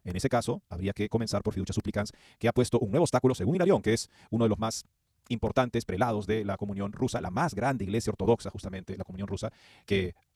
En ese caso, Habría que comenzar por fiducia suplicans, que ha puesto un nuevo obstáculo, según Hilarión, que es uno de los más importantes prelados de la comunión rusa, la más grande iglesia ortodoxa, justamente la comunión rusa, que